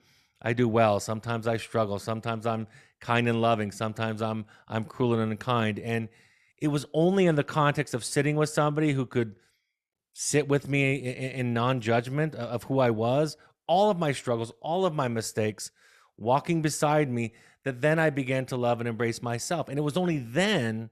I do well sometimes I struggle sometimes I'm kind and loving sometimes I'm I'm cruel and unkind and it was only in the context of sitting with somebody who could sit with me in non-judgment of who I was all of my struggles all of my mistakes walking beside me that then I began to love and embrace myself and it was only then